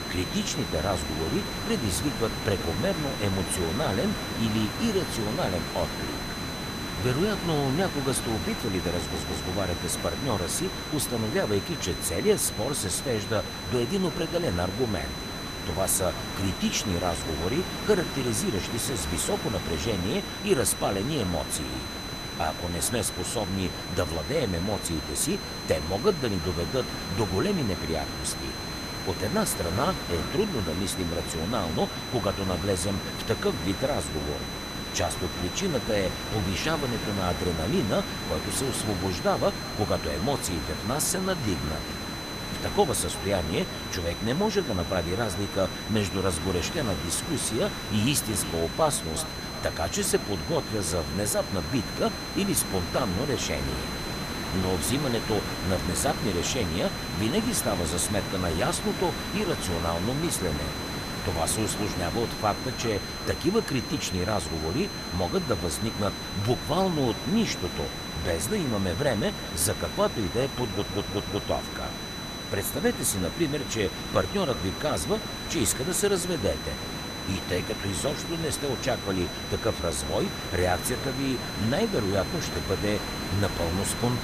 Критичните разговори предизвикват прекомерно емоционален или ирационален отклик. Вероятно, някога сте опитвали да разговаряте с партньора си, установявайки, че целият спор се свежда до един определен аргумент. Това са критични разговори, характеризиращи се с високо напрежение и разпалени емоции. А ако не сме способни да владеем емоциите си, те могат да ни доведат до големи неприятности. От една страна е трудно да мислим рационално, когато навлезем в такъв вид разговор. Част от причината е повишаването на адреналина, който се освобождава, когато емоциите в нас се надигнат. В такова състояние човек не може да направи разлика между разгорещена дискусия и истинска опасност, така че се подготвя за внезапна битка или спонтанно решение. Но взимането на внезапни решения винаги става за сметка на ясното и рационално мислене. Това се осложнява от факта, че такива критични разговори могат да възникнат буквално от нищото, без да имаме време за каквато и да е подготовка. Представете си, например, че партньорът ви казва, че иска да се разведете. И тъй като изобщо не сте очаквали такъв развой, реакцията ви най-вероятно ще бъде напълно